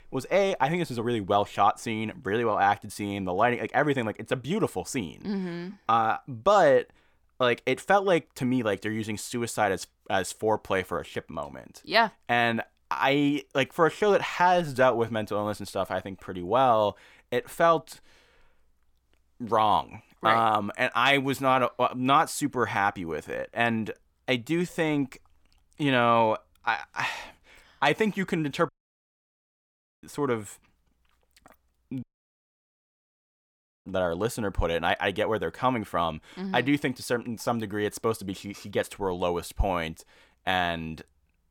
was a. I think this is a really well shot scene, really well acted scene. The lighting, like everything, like it's a beautiful scene. Mm-hmm. Uh, but like it felt like to me like they're using suicide as as foreplay for a ship moment. Yeah, and. I like for a show that has dealt with mental illness and stuff. I think pretty well. It felt wrong, right. um, and I was not a, not super happy with it. And I do think, you know, I, I I think you can interpret sort of that our listener put it, and I I get where they're coming from. Mm-hmm. I do think to certain some degree it's supposed to be she she gets to her lowest point and.